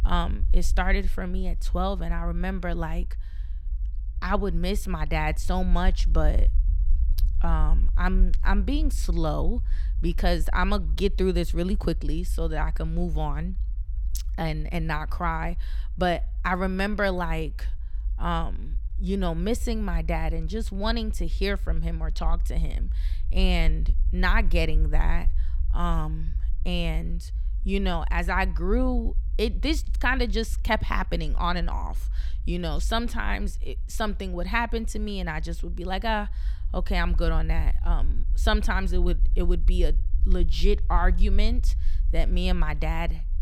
um it started for me at 12 and i remember like i would miss my dad so much but um i'm i'm being slow because i'm gonna get through this really quickly so that i can move on and and not cry but i remember like um you know missing my dad and just wanting to hear from him or talk to him and not getting that um and you know as i grew it this kind of just kept happening on and off you know sometimes it, something would happen to me and i just would be like "Ah, okay i'm good on that um sometimes it would it would be a legit argument that me and my dad